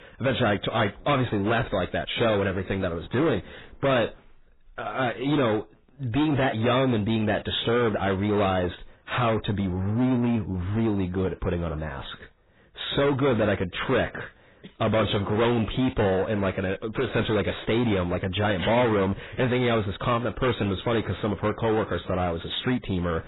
eventually, I, I obviously left like that show and everything that I was doing. But uh, you know, being that young and being that disturbed, I realized how to be really, really good at putting on a mask. So good that I could trick. A bunch of grown people in like an essentially like a stadium, like a giant ballroom, and thinking I was this confident person was funny because some of her coworkers thought I was a street teamer